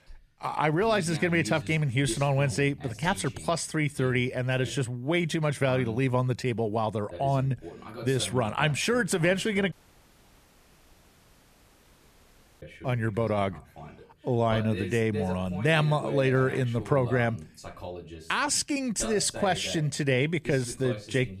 I realize it's going to be a tough game in Houston on Wednesday, but the Caps are plus three thirty, and that is just way too much value to leave on the table while they're on this run. I'm sure it's eventually going to on your Bodog line of the day. More on them later in the program. Asking to this question today because the Jake